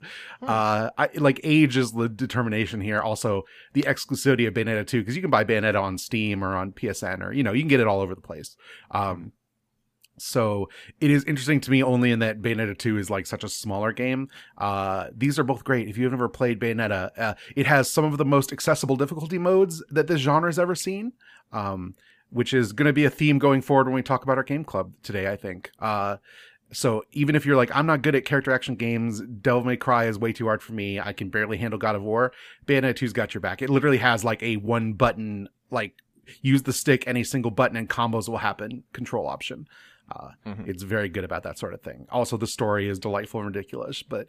I, like age is the determination here. Also, the exclusivity of Bayonetta two because you can buy Bayonetta on Steam or on PSN or you know you can get it all over the place. Um. So it is interesting to me only in that Bayonetta 2 is like such a smaller game. Uh, these are both great. If you've never played Bayonetta, uh, it has some of the most accessible difficulty modes that this genre has ever seen, um, which is going to be a theme going forward when we talk about our game club today, I think. Uh, so even if you're like, I'm not good at character action games. Devil May Cry is way too hard for me. I can barely handle God of War. Bayonetta 2's got your back. It literally has like a one button like use the stick any single button and combos will happen. Control option. Uh, mm-hmm. it's very good about that sort of thing also the story is delightful and ridiculous but